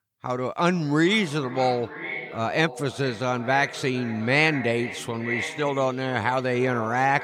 how to unreasonable uh, emphasis on vaccine mandates when we still don't know how they